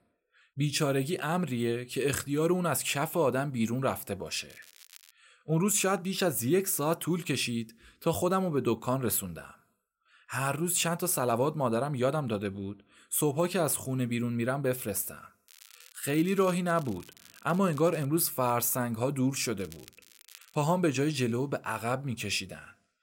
بیچارگی امریه که اختیار اون از کف آدم بیرون رفته باشه. اون روز شاید بیش از یک ساعت طول کشید تا خودم رو به دکان رسوندم. هر روز چند تا سلوات مادرم یادم داده بود صبحا که از خونه بیرون میرم بفرستم. خیلی راهی نبود اما انگار امروز فرسنگ ها دور شده بود. پاهام به جای جلو به عقب می کشیدن.